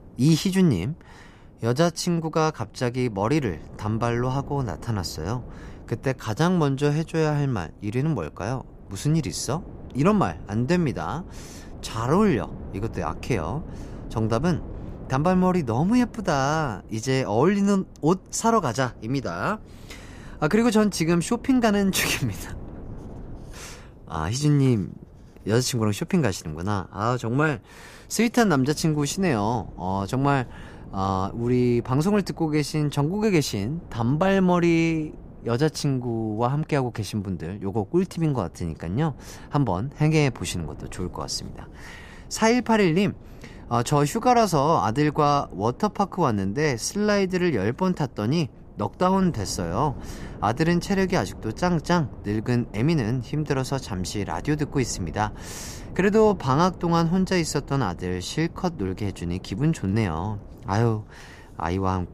이희준 님, 여자친구가 갑자기 머리를 단발로 하고 나타났어요. 그때 가장 먼저 해줘야 할 말, 1위는 뭘까요? 무슨 일 있어? 이런 말, 안 됩니다. 잘 어울려. 이것도 약해요. 정답은, 단발머리 너무 예쁘다. 이제 어울리는 옷 사러 가자. 입니다. 아, 그리고 전 지금 쇼핑 가는 중입니다. 아, 희준님, 여자친구랑 쇼핑 가시는구나. 아, 정말 스윗한 남자친구시네요. 어, 아 정말, 아 우리 방송을 듣고 계신, 전국에 계신 단발머리, 여자친구와 함께하고 계신 분들 요거 꿀팁인 것 같으니까요 한번 행해 보시는 것도 좋을 것 같습니다 4181님 어, 저 휴가라서 아들과 워터파크 왔는데 슬라이드를 10번 탔더니 넉다운 됐어요 아들은 체력이 아직도 짱짱 늙은 애미는 힘들어서 잠시 라디오 듣고 있습니다 그래도 방학 동안 혼자 있었던 아들 실컷 놀게 해주니 기분 좋네요 아유 아이와